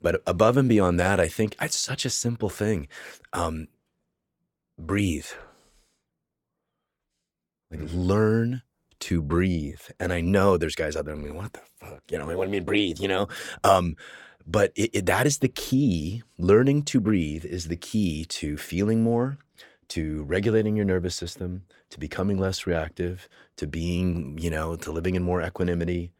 but above and beyond that, I think it's such a simple thing. Um, breathe, like mm-hmm. learn to breathe. And I know there's guys out there. I mean, like, what the fuck? You know what me mean? Breathe, you know? Um, but it, it, that is the key. Learning to breathe is the key to feeling more, to regulating your nervous system, to becoming less reactive, to being, you know, to living in more equanimity,